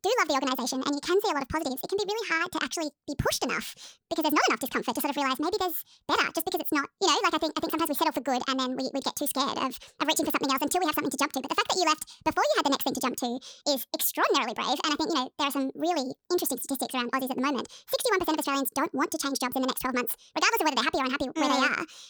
do love the organization and you can see a lot of positives, it can be really hard to actually be pushed enough. Because there's not enough discomfort to sort of realize maybe there's better, just because it's not, you know, like I think, I think sometimes we settle for good and then we we'd get too scared of of reaching for something else until we have something to jump to. But the fact that you left before you had the next thing to jump to is extraordinarily brave. And I think, you know, there are some really Interesting statistics around Aussies at the moment. 61% of Australians don't want to change jobs in the next 12 months, regardless of whether they're happy or unhappy where mm. they are.